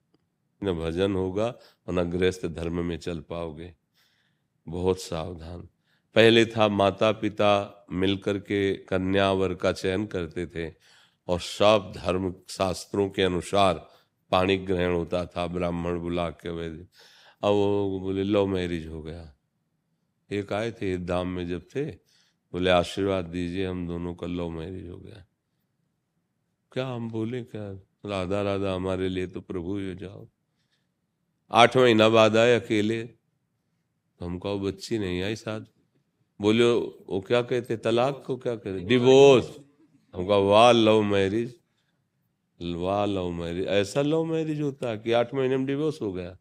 न भजन होगा और न गृस्थ धर्म में चल पाओगे बहुत सावधान पहले था माता पिता मिलकर के कन्या वर का चयन करते थे और सब धर्म शास्त्रों के अनुसार पाणिक ग्रहण होता था ब्राह्मण बुलाके अब वो लव मैरिज हो गया एक आए थे धाम में जब थे बोले आशीर्वाद दीजिए हम दोनों का लव मैरिज हो गया क्या हम बोले क्या राधा राधा हमारे लिए तो प्रभु ही जाओ आठ महीना बाद आए अकेले तो हमको बच्ची नहीं आई साथ बोलियो वो क्या कहते तलाक को क्या कहते डिवोर्स वाह लव मैरिज वाह लव मैरिज ऐसा लव मैरिज होता कि आठ महीने में डिवोर्स हो गया